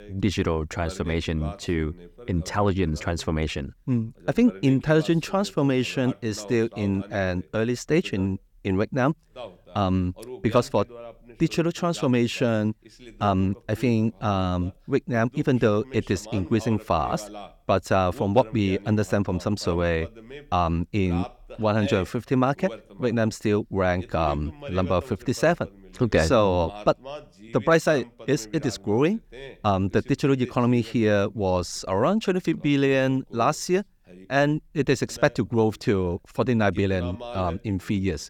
digital transformation to Intelligence transformation. Mm. I think intelligent transformation is still in an early stage in in Vietnam, um, because for digital transformation, um, I think um, Vietnam, even though it is increasing fast, but uh, from what we understand from some survey, um, in one hundred and fifty market, Vietnam still rank um, number fifty seven. Okay. So, but the bright side is it is growing. Um, the digital economy here was around 25 billion last year and it is expected to grow to 49 billion um, in three years.